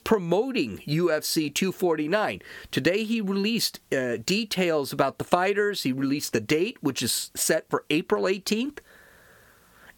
promoting UFC 249. Today, he released uh, details about the fighters. He released the date, which is set for April 18th.